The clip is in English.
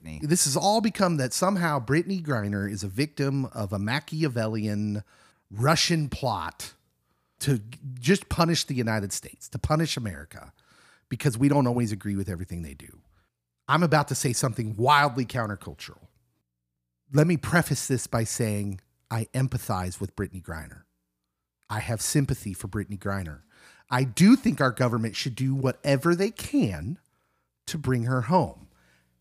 This has all become that somehow Britney Greiner is a victim of a Machiavellian. Russian plot to just punish the United States, to punish America, because we don't always agree with everything they do. I'm about to say something wildly countercultural. Let me preface this by saying I empathize with Brittany Griner. I have sympathy for Brittany Griner. I do think our government should do whatever they can to bring her home.